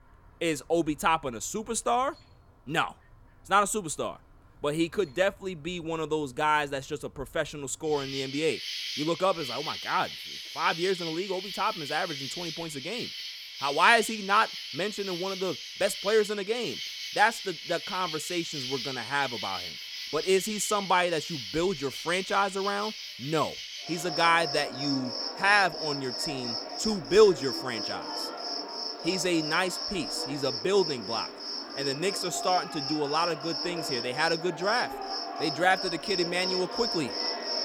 Is Obi Toppin a superstar? No, it's not a superstar. But he could definitely be one of those guys that's just a professional scorer in the NBA. You look up, it's like, oh, my God, five years in the league, Obi Toppin is averaging 20 points a game. How, why is he not mentioned in one of the best players in the game? That's the, the conversations we're going to have about him. But is he somebody that you build your franchise around? No. He's a guy that you have on your team to build your franchise. He's a nice piece. He's a building block. And the Knicks are starting to do a lot of good things here. They had a good draft. They drafted a kid, Emmanuel, quickly.